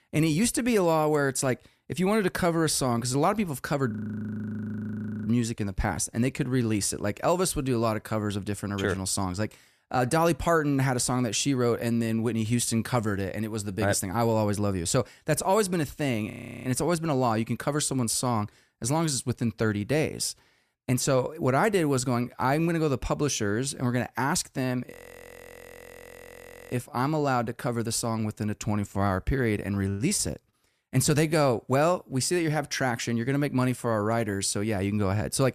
and it used to be a law where it's like if you wanted to cover a song cuz a lot of people have covered music in the past and they could release it like elvis would do a lot of covers of different original sure. songs like uh, dolly parton had a song that she wrote and then whitney houston covered it and it was the biggest right. thing i will always love you so that's always been a thing and it's always been a law you can cover someone's song as long as it's within 30 days and so what i did was going i'm going to go to the publishers and we're going to ask them if i'm allowed to cover the song within a 24-hour period and release it and so they go well we see that you have traction you're going to make money for our writers so yeah you can go ahead so